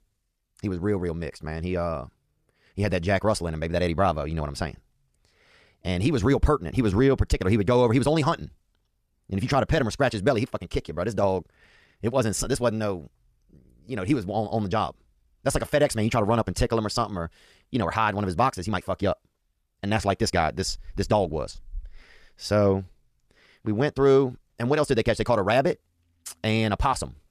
he was real real mixed man he uh he had that jack russell in him baby that eddie bravo you know what i'm saying and he was real pertinent he was real particular he would go over he was only hunting and if you try to pet him or scratch his belly he fucking kick you bro this dog it wasn't this wasn't no you know he was on, on the job that's like a fedex man you try to run up and tickle him or something or you know or hide one of his boxes he might fuck you up and that's like this guy this this dog was so we went through and what else did they catch they caught a rabbit and a possum